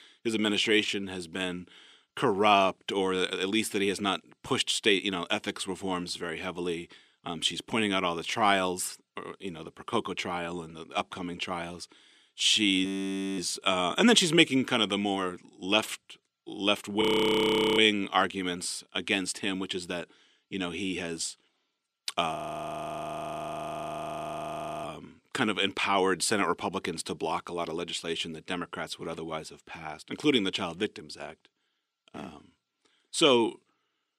his administration has been corrupt or at least that he has not pushed state, you know, ethics reforms very heavily. Um, she's pointing out all the trials, or, you know, the Prococo trial and the upcoming trials she's uh, and then she's making kind of the more left left wing arguments against him which is that you know he has um, kind of empowered senate republicans to block a lot of legislation that democrats would otherwise have passed including the child victims act um, so